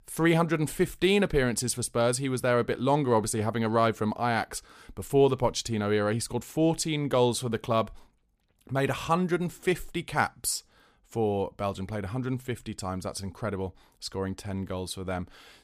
three hundred and fifteen appearances for Spurs. He was there a bit longer, obviously, having arrived from Ajax before the Pochettino era. He scored fourteen goals for the club, made hundred and fifty caps. For Belgium, played 150 times. That's incredible. Scoring 10 goals for them.